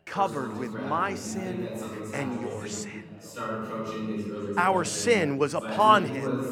covered with my sin and your sin. Our sin was upon him.